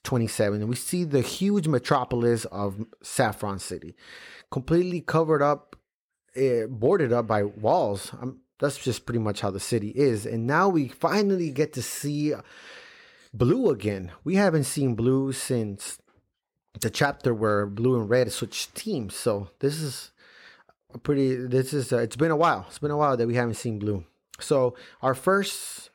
27, and we see the huge metropolis of Saffron City, completely covered up, uh, boarded up by walls. Um, That's just pretty much how the city is. And now we finally get to see blue again. We haven't seen blue since the chapter where blue and red switch teams. So, this is a pretty, this is, it's been a while. It's been a while that we haven't seen blue. So, our first